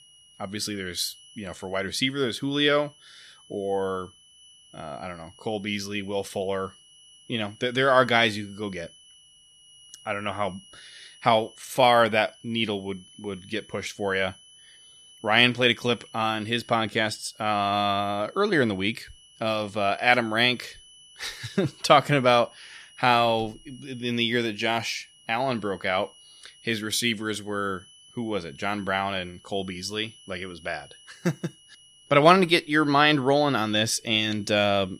obviously there's you know for wide receiver there's julio or uh, i don't know cole beasley will fuller you know there, there are guys you could go get I don't know how how far that needle would would get pushed for you. Ryan played a clip on his podcast uh, earlier in the week of uh, Adam Rank talking about how in the year that Josh Allen broke out, his receivers were who was it, John Brown and Cole Beasley? Like it was bad. but I wanted to get your mind rolling on this and